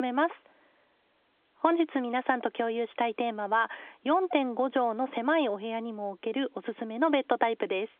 めます。本日、皆さんと共有したいテーマは4.5畳の狭いお部屋に設けるおすすめのベッドタイプです